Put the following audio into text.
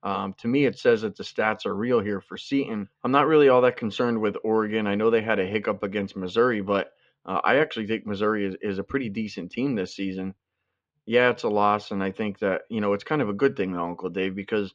to me it says that the stats are real here for seaton i'm not really all that concerned with oregon i know they had a hiccup against missouri but uh, i actually think missouri is, is a pretty decent team this season yeah it's a loss and i think that you know it's kind of a good thing though uncle dave because